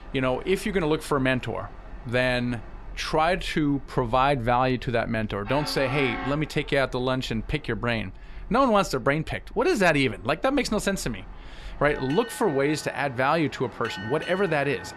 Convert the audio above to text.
You know, if you're going to look for a mentor, then. Try to provide value to that mentor. Don't say, hey, let me take you out to lunch and pick your brain. No one wants their brain picked. What is that even? Like, that makes no sense to me, right? Look for ways to add value to a person, whatever that is.